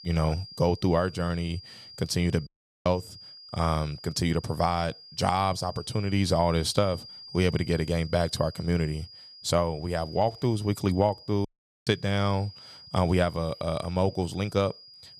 you know go through our journey, continue to build wealth, um, continue to provide jobs opportunities all this stuff we're able to get a game back to our community, so we have walkthroughs, weekly walkthroughs sit down uh, we have a, a, a moguls link up